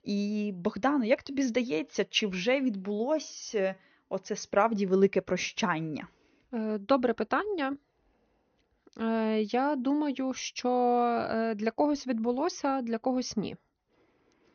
І Богдане, як тобі здається, чи вже відбулося оце справді велике прощання? Добре питання. Я думаю, що для когось відбулося, а для когось ні.